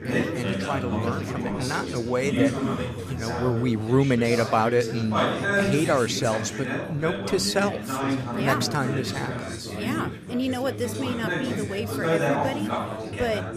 and, yeah. and to try to learn from it. Not in a way that you know where we ruminate about it and hate ourselves, but note to self yeah. next time this happens. Yeah, and you know what? This may not be the way for everybody, but.